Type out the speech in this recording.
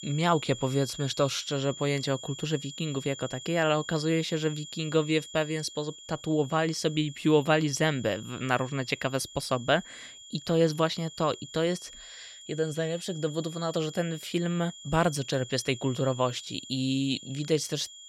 miałkie, powiedzmy to szczerze, pojęcie o kulturze Wikingów jako takiej, ale okazuje się, że Wikingowie w pewien sposób tatuowali sobie i piłowali zęby w, na różne ciekawe sposoby, i to jest właśnie to. I to jest. Jeden z najlepszych dowodów na to, że ten film bardzo czerpie z tej kulturowości. I widać też